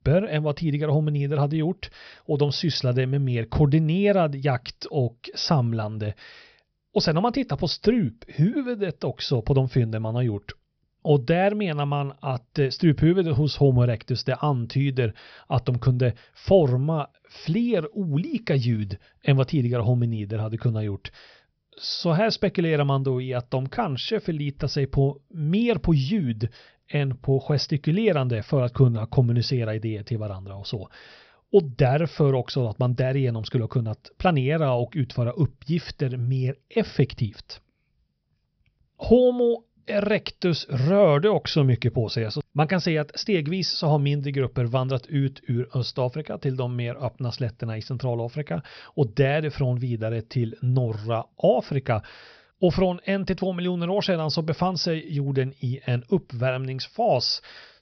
än vad tidigare hominider hade gjort och de sysslade med mer koordinerad jakt och samlande. Och sen om man tittar på struphuvudet också på de fynden man har gjort och där menar man att struphuvudet hos Homo erectus det antyder att de kunde forma fler olika ljud än vad tidigare hominider hade kunnat gjort. Så här spekulerar man då i att de kanske förlitar sig på mer på ljud än på gestikulerande för att kunna kommunicera idéer till varandra och så. Och därför också att man därigenom skulle ha kunnat planera och utföra uppgifter mer effektivt. Homo Erectus rörde också mycket på sig. Man kan säga att stegvis så har mindre grupper vandrat ut ur Östafrika till de mer öppna slätterna i Centralafrika och därifrån vidare till norra Afrika. Och från 1 till två miljoner år sedan så befann sig jorden i en uppvärmningsfas.